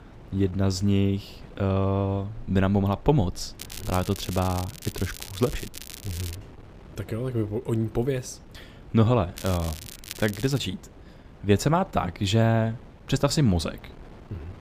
jedna z nich by uh, nám mohla pomoct právě to třeba i trošku zlepšit. Mm-hmm. Tak jo, tak o ní pověs No hele, jo. tak kde začít? Věc se má tak, že představ si mozek